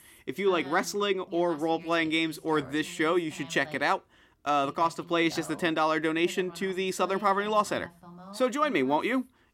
If you like wrestling or role playing games or this show, you should check it out. Uh, the cost of play is just a $10 donation to the Southern Poverty Law Center. So join me, won't you?